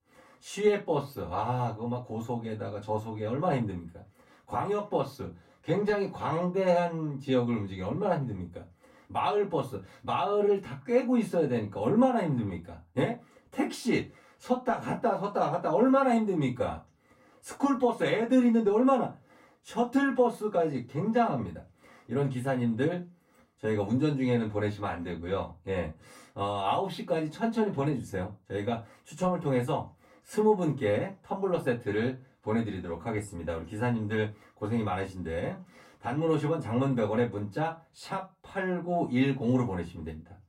시외버스. 아, 그거 막 고속에다가 저속에 얼마나 힘듭니까? 광역버스. 굉장히 광대한 지역을 움직이나 얼마나 힘듭니까? 마을버스. 마을을 다 꿰고 있어야 되니까 얼마나 힘듭니까? 예? 택시. 섰다 갔다 섰다 갔다 얼마나 힘듭니까? 스쿨버스 애들 이 있는데 얼마나 셔틀버스까지 굉장합니다. 이런 기사님들 저희가 운전 중에는 보내시면 안 되고요. 예. 네. 어, 9시까지 천천히 보내주세요. 저희가 추첨을 통해서 스무 분께 텀블러 세트를 보내드리도록 하겠습니다. 우리 기사님들 고생이 많으신데, 단문 50원 장문 100원에 문자 샵8910으로 보내시면 됩니다.